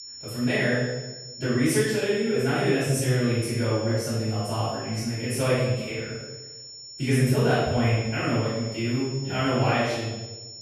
but from there the research that i do is not even necessarily to go rip something else off or to do something it's so i can care because until that point i don't know what you do yeah. i don't know why i should